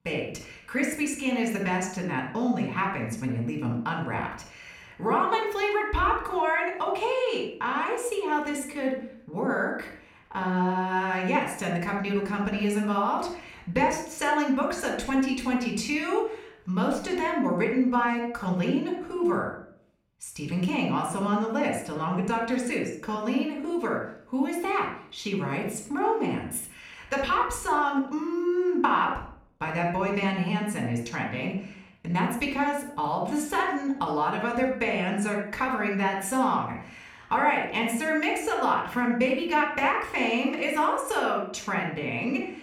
baked. Crispy skin is the best, and that only happens when you leave them unwrapped. Ramen flavored popcorn. Okay, I see how this could work. Uh, yes, and the Cup Noodle Company is involved. Best selling books of 2022. Most of them were written by Colleen Hoover. Stephen King, also on the list, along with Dr. Seuss. Colleen Hoover, who is that? She writes romance. The pop song Mmm Bop by that boy band Hanson is trending, and that's because all of a sudden a lot of other bands are covering that song. All right, and Sir Mix-A-Lot from Baby Got Back fame is also trending,